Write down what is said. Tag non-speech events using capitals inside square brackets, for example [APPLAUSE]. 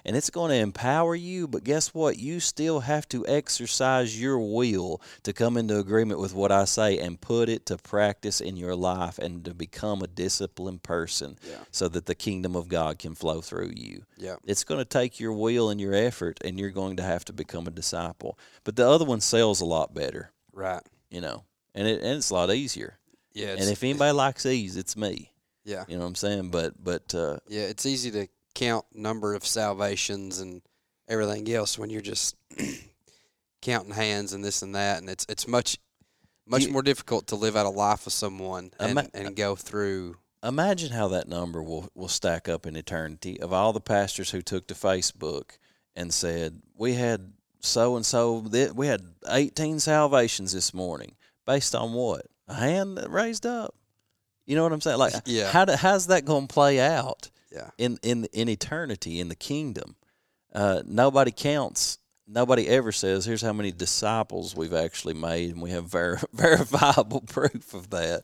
and it's going to empower you. But guess what? You still have to exercise your will to come into agreement with what I say and put it to practice in your life and to become a disciplined person yeah. so that the kingdom of God can flow through you." Yeah. It's going to take your will and your and you're going to have to become a disciple, but the other one sells a lot better, right you know and it and it's a lot easier, yeah and if anybody likes ease, it's me, yeah, you know what I'm saying but but uh yeah, it's easy to count number of salvations and everything else when you're just [CLEARS THROAT] counting hands and this and that and it's it's much much you, more difficult to live out a life of someone and, ima- and go through imagine how that number will, will stack up in eternity of all the pastors who took to Facebook. And said we had so and so that we had eighteen salvations this morning, based on what a hand that raised up. You know what I'm saying? Like, yeah. how do, how's that going to play out? Yeah. in in in eternity in the kingdom, uh, nobody counts. Nobody ever says, "Here's how many disciples we've actually made, and we have ver- verifiable [LAUGHS] proof of that,"